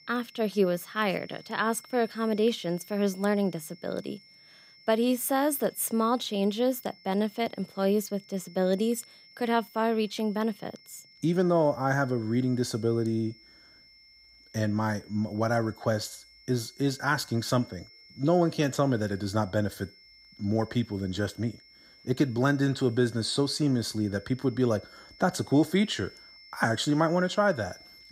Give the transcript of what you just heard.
after he was hired to ask for accommodations for his learning disability. But he says that small changes that benefit employees with disabilities could have far-reaching benefits. Even though I have a reading disability and my, my what I request is is asking something. No one can tell me that it does not benefit more people than just me. It could blend into a business so seamlessly that people would be like, "That's a cool feature. I actually might want to try that."